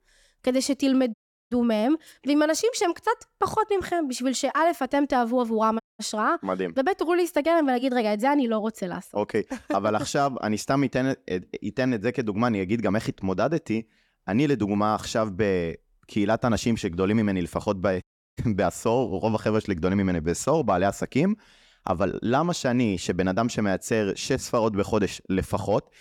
כדי שתלמדו מהם, ועם אנשים שהם קצת פחות ממכם, בשביל שא' אתם תאהבו עבורם השראה, וב' תראו להסתגר עליהם ולהגיד, רגע, את זה אני לא רוצה לעשות. אוקיי, okay. אבל עכשיו אני סתם אתן את זה כדוגמה, אני אגיד גם איך התמודדתי. אני לדוגמה עכשיו בקהילת אנשים שגדולים ממני לפחות בעשור, רוב החבר'ה שלי גדולים ממני בעשור, בעלי עסקים. אבל למה שאני, שבן אדם שמייצר 6 ספרות בחודש לפחות,